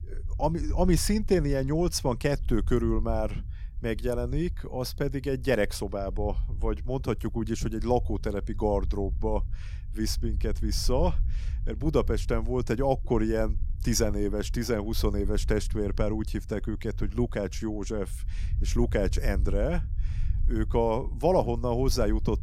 Ami, ami szintén ilyen 82 körül már megjelenik, az pedig egy gyerekszobába, vagy mondhatjuk úgy is, hogy egy lakótelepi gardróbba visz minket vissza, mert Budapesten volt egy akkor ilyen 10 éves, 20 éves testvérpár úgy hívták őket, hogy Lukács József és Lukács Endre, ők a, valahonnan